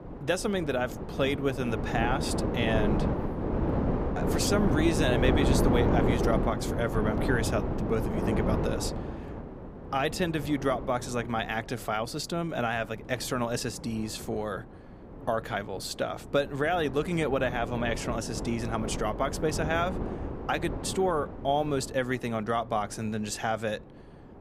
That's something that I've played with in the past. And for some reason, and maybe it's just the way I've used Dropbox forever, but I'm curious how the both of you think about this. I tend to view Dropbox as like my active file system and I have like external SSDs for archival stuff. But really looking at what I have on my external SSDs and how much Dropbox space I have, I could store almost everything on Dropbox and then just have it